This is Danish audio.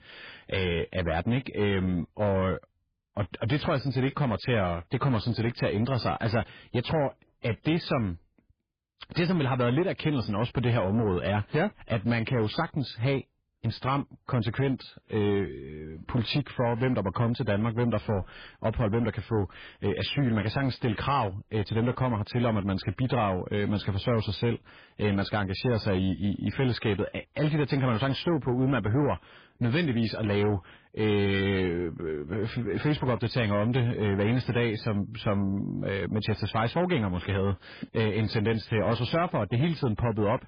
af, af, af verden. Ikke? Øhm, og og det tror jeg sådan set ikke kommer, til at, det kommer sådan set ikke til at ændre sig. Altså, jeg tror, at det som det som vil have været lidt erkendelsen også på det her område er, ja. at man kan jo sagtens have en stram, konsekvent øh, politik for, hvem der må komme til Danmark, hvem der får ophold, hvem der kan få øh, asyl. Man kan sagtens stille krav øh, til dem, der kommer hertil om, at man skal bidrage, øh, man skal forsørge sig selv, øh, man skal engagere sig i, i, i fællesskabet. Alle de der ting kan man jo sagtens stå på, uden man behøver Nødvendigvis at lave øh, Facebook-opdateringer om det øh, hver eneste dag, som, som øh, Tjester Svejs forgænger måske havde øh, en tendens til. Og så sørge for, at det hele tiden poppede op